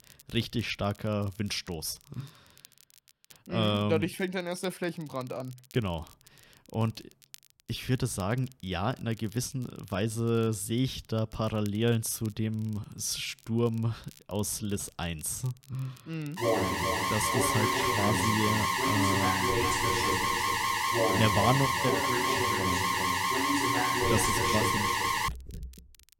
richtig starker Windstoß. Mhm, ähm, dadurch fängt dann erst der Flächenbrand an. Genau. Und ich würde sagen, ja, in einer gewissen Weise sehe ich da Parallelen zu dem Sturm aus Liz 1, mhm. dass das halt quasi ähm, eine Warnung äh, äh, wa- dass, es quasi,